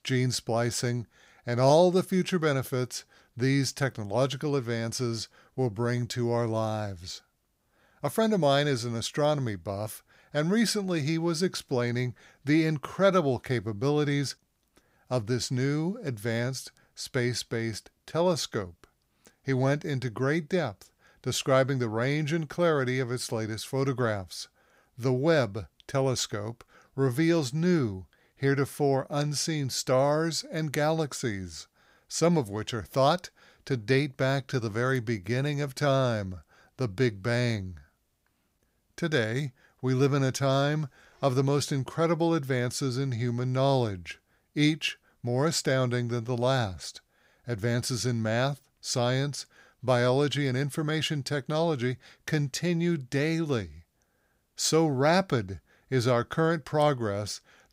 gene splicing, and all the future benefits these technological advances will bring to our lives. A friend of mine is an astronomy buff, and recently he was explaining the incredible capabilities of this new advanced. Space based telescope. He went into great depth describing the range and clarity of its latest photographs. The Webb telescope reveals new, heretofore unseen stars and galaxies, some of which are thought to date back to the very beginning of time, the Big Bang. Today, we live in a time of the most incredible advances in human knowledge, each more astounding than the last. Advances in math, science, biology, and information technology continue daily. So rapid is our current progress